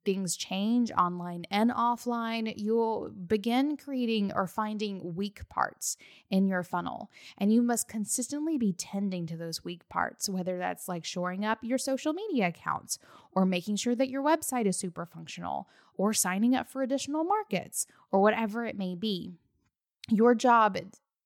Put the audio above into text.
Things change online and offline, you'll begin creating or finding weak parts in your funnel. And you must consistently be tending to those weak parts, whether that's like shoring up your social media accounts, or making sure that your website is super functional, or signing up for additional markets, or whatever it may be. Your job